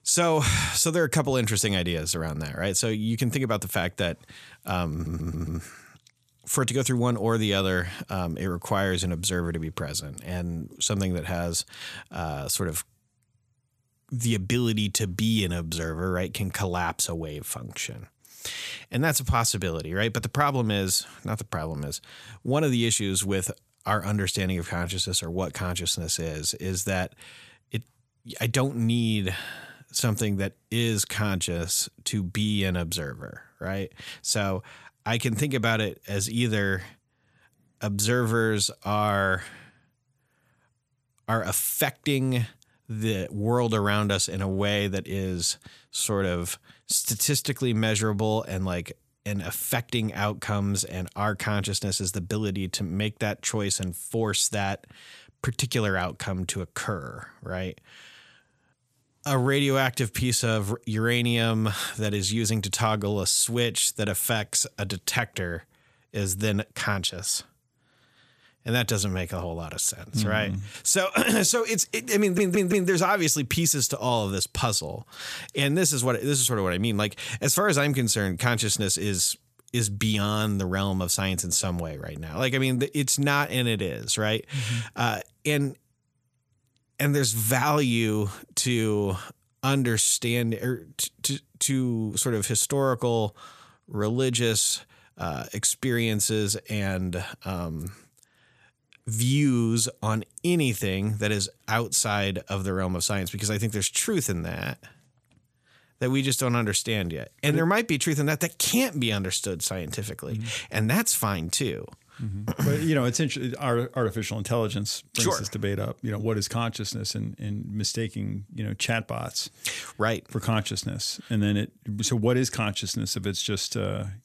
so so there are a couple interesting ideas around that right so you can think about the fact that um, for it to go through one or the other um, it requires an observer to be present and something that has uh, sort of the ability to be an observer right can collapse a wave function and that's a possibility right but the problem is not the problem is one of the issues with our understanding of consciousness or what consciousness is is that it i don't need something that is conscious to be an observer right so i can think about it as either observers are are affecting the world around us in a way that is sort of statistically measurable and like and affecting outcomes. And our consciousness is the ability to make that choice and force that particular outcome to occur. Right, a radioactive piece of uranium that is using to toggle a switch that affects a detector is then conscious and that doesn't make a whole lot of sense right mm-hmm. so so it's it, i mean there's obviously pieces to all of this puzzle and this is what this is sort of what i mean like as far as i'm concerned consciousness is is beyond the realm of science in some way right now like i mean it's not and it is right mm-hmm. uh, and and there's value to understand to to sort of historical religious uh experiences and um Views on anything that is outside of the realm of science, because I think there's truth in that that we just don't understand yet, and right. there might be truth in that that can't be understood scientifically, mm-hmm. and that's fine too. Mm-hmm. But you know, it's interesting. Our artificial intelligence brings sure. this debate up. You know, what is consciousness, and and mistaking you know chatbots right for consciousness, and then it. So what is consciousness if it's just uh,